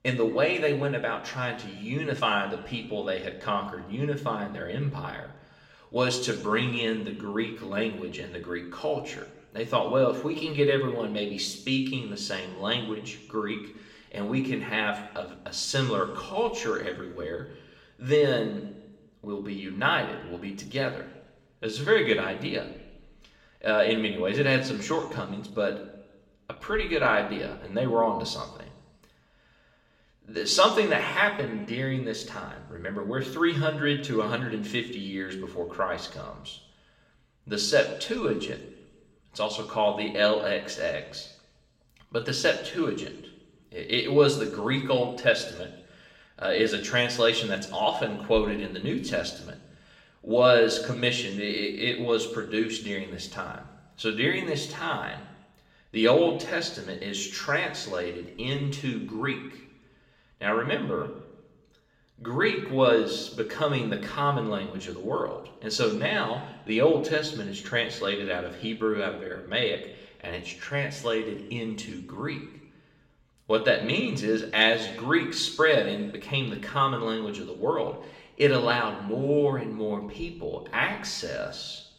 in the way they went about trying to unify the people they had conquered, unifying their empire was to bring in the greek language and the greek culture they thought well if we can get everyone maybe speaking the same language greek and we can have a, a similar culture everywhere then we'll be united we'll be together it's a very good idea uh, in many ways it had some shortcomings but a pretty good idea and they were onto something. Something that happened during this time, remember, we're 300 to 150 years before Christ comes. The Septuagint, it's also called the LXX, but the Septuagint, it was the Greek Old Testament, uh, is a translation that's often quoted in the New Testament, was commissioned. It, it was produced during this time. So during this time, the Old Testament is translated into Greek. Now, remember, Greek was becoming the common language of the world. And so now the Old Testament is translated out of Hebrew, out of Aramaic, and it's translated into Greek. What that means is, as Greek spread and became the common language of the world, it allowed more and more people access